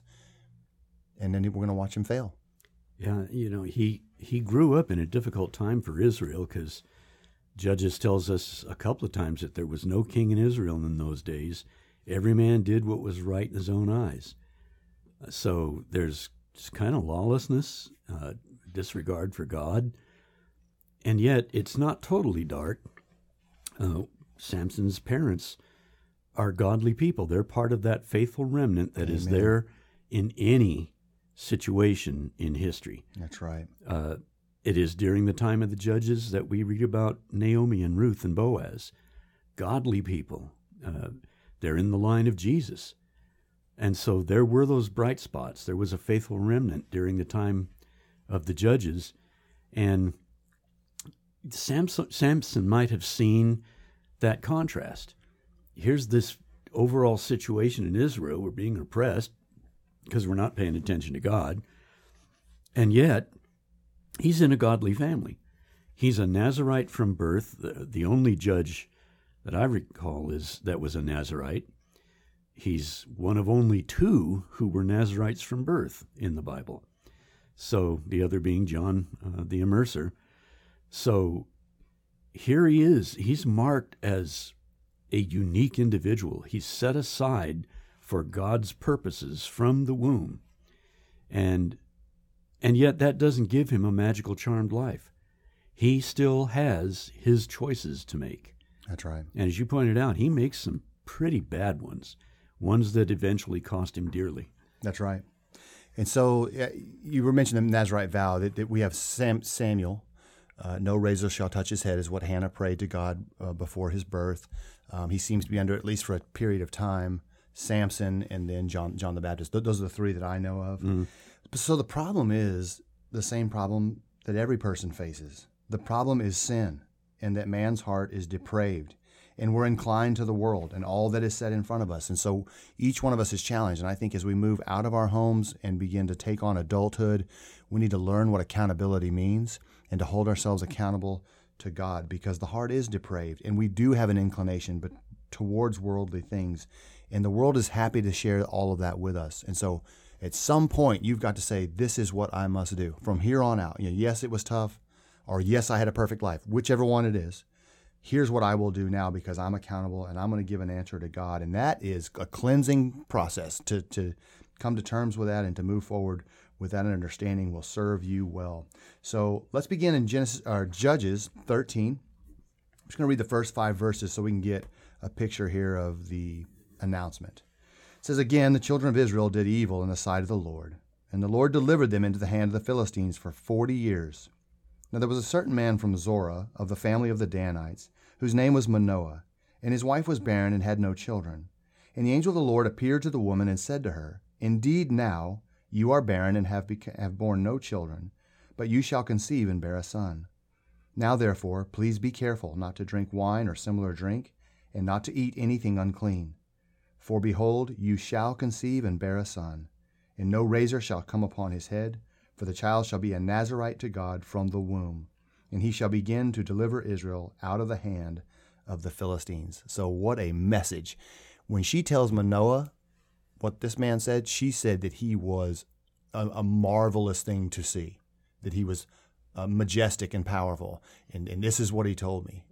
and then we're going to watch him fail. Yeah, you know he. He grew up in a difficult time for Israel because Judges tells us a couple of times that there was no king in Israel in those days. Every man did what was right in his own eyes. So there's just kind of lawlessness, uh, disregard for God. And yet it's not totally dark. Uh, Samson's parents are godly people, they're part of that faithful remnant that Amen. is there in any situation in history that's right uh, it is during the time of the judges that we read about Naomi and Ruth and Boaz godly people uh, they're in the line of Jesus and so there were those bright spots there was a faithful remnant during the time of the judges and Samson Samson might have seen that contrast here's this overall situation in Israel we're being oppressed because we're not paying attention to god and yet he's in a godly family he's a nazarite from birth the, the only judge that i recall is that was a nazarite he's one of only two who were nazarites from birth in the bible so the other being john uh, the immerser so here he is he's marked as a unique individual he's set aside for God's purposes, from the womb, and and yet that doesn't give him a magical, charmed life. He still has his choices to make. That's right. And as you pointed out, he makes some pretty bad ones, ones that eventually cost him dearly. That's right. And so uh, you were mentioning the Nazarite vow that, that we have. Sam, Samuel, uh, no razor shall touch his head, is what Hannah prayed to God uh, before his birth. Um, he seems to be under at least for a period of time. Samson and then John John the Baptist. Those are the three that I know of. Mm-hmm. So the problem is the same problem that every person faces. The problem is sin and that man's heart is depraved and we're inclined to the world and all that is set in front of us. And so each one of us is challenged. And I think as we move out of our homes and begin to take on adulthood, we need to learn what accountability means and to hold ourselves accountable to God because the heart is depraved and we do have an inclination, but towards worldly things. And the world is happy to share all of that with us. And so, at some point, you've got to say, "This is what I must do from here on out." You know, yes, it was tough, or yes, I had a perfect life. Whichever one it is, here's what I will do now because I'm accountable and I'm going to give an answer to God. And that is a cleansing process to to come to terms with that and to move forward with that understanding will serve you well. So let's begin in Genesis or Judges 13. I'm just going to read the first five verses so we can get a picture here of the. Announcement, says again, the children of Israel did evil in the sight of the Lord, and the Lord delivered them into the hand of the Philistines for forty years. Now there was a certain man from Zorah of the family of the Danites, whose name was Manoah, and his wife was barren and had no children. And the angel of the Lord appeared to the woman and said to her, Indeed, now you are barren and have have borne no children, but you shall conceive and bear a son. Now therefore, please be careful not to drink wine or similar drink, and not to eat anything unclean. For behold, you shall conceive and bear a son, and no razor shall come upon his head. For the child shall be a Nazarite to God from the womb, and he shall begin to deliver Israel out of the hand of the Philistines. So, what a message. When she tells Manoah what this man said, she said that he was a, a marvelous thing to see, that he was uh, majestic and powerful. And, and this is what he told me.